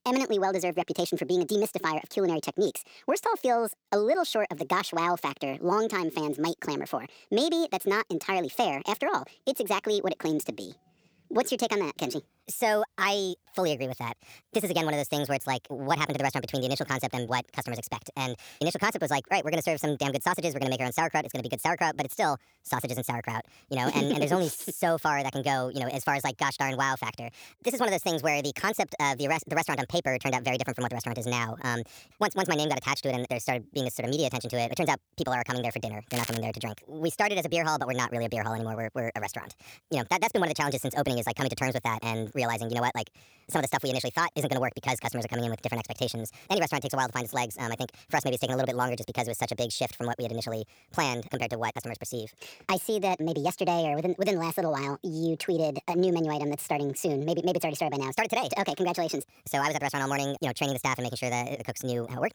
eminently well-deserved reputation for being a demystifier of culinary techniques, Worstall feels." A little short of the gosh-wow factor, longtime fans might clamor for. Maybe that's not entirely fair. After all, it's exactly what it claims to be. What's your take on that, Kenji? So I fully agree with that. This is again one of those things where it's like, what happened to the restaurant between the initial concept and what customers expect? And initial concept was like, all right, we're going to serve some damn good sausages. We're going to make our own sauerkraut. It's going to be good sauerkraut. But it's still. Sausages and sauerkraut, you know, and, and there's only so far that can go, you know, as far as like gosh darn wow factor. This is one of those things where the concept of the res- the restaurant on paper turned out very different from what the restaurant is now. Um, once once my name got attached to it, and there started being this sort of media attention to it, it turns out people are coming there for dinner they're not coming there to drink we started as a beer hall but we're not really a beer hall anymore we're, we're a restaurant you know that, that's been one of the challenges since opening is like coming to terms with that and realizing you know what like some of the stuff we initially thought isn't going to work because customers are coming in with different expectations any restaurant takes a while to find its legs um, i think for us maybe it's taken a little bit longer just because it was such a big shift from what we had initially Planned compared to what customers perceive. I see that maybe yesterday or within within the last little while, you tweeted a new menu item that's starting soon. Maybe maybe it's already started by now. Started today. Okay, congratulations. So I was at the restaurant all morning. You know, training the staff and making sure that the cooks knew how it